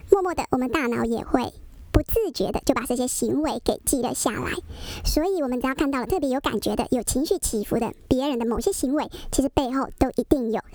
默默的，我们大脑也会不自觉的就把这些行为给记了下来。所以，我们只要看到了特别有感觉的、有情绪起伏的别人的某些行为，其实背后都一定有